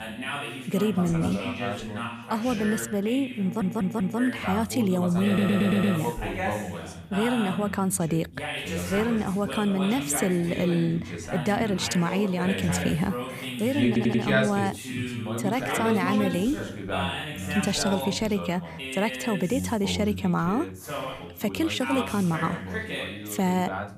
قريب مني هو بالنسبة لي من ضمن حياتي اليومية غير أنه هو كان صديق غير أنه هو كان من نفس الـ الـ الدائرة الاجتماعية اللي أنا كنت فيها غير أنه هو تركت أنا عملي كنت أشتغل في شركة تركتها وبديت هذه الشركة معه فكل شغلي كان معه